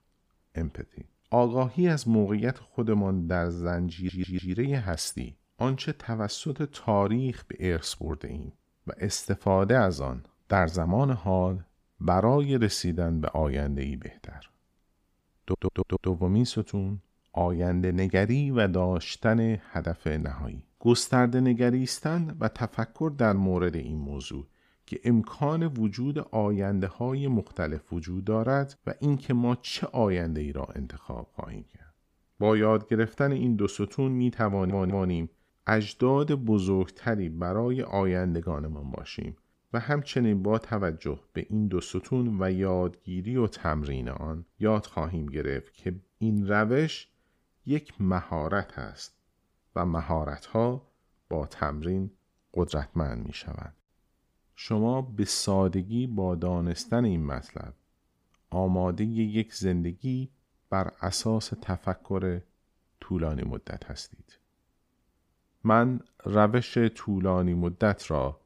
Empathy آگاهی از موقعیت خودمان در زنجیره هستی آنچه توسط تاریخ به ارث برده ایم و استفاده از آن در زمان حال برای رسیدن به آینده‌ای بهتر دومین ستون آینده نگری و داشتن هدف نهایی گسترده نگریستن و تفکر در مورد این موضوع که امکان وجود آینده های مختلف وجود دارد و اینکه ما چه آینده ای را انتخاب خواهیم کرد. با یاد گرفتن این دو ستون می توانیم اجداد بزرگتری برای آیندگان ما باشیم و همچنین با توجه به این دو ستون و یادگیری و تمرین آن یاد خواهیم گرفت که این روش یک مهارت است و مهارت ها با تمرین قدرتمند می شود شما به سادگی با دانستن این مطلب آماده یک زندگی بر اساس تفکر طولانی مدت هستید من روش طولانی مدت را